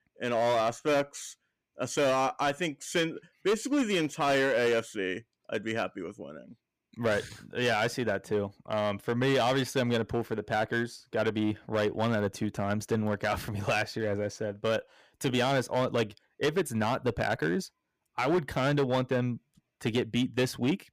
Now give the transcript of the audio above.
in all aspects. So I, I think since basically the entire AFC, I'd be happy with winning. Right. Yeah, I see that too. Um, for me, obviously, I'm going to pull for the Packers. Got to be right one out of two times. Didn't work out for me last year, as I said. But to be honest, like if it's not the Packers, I would kind of want them to get beat this week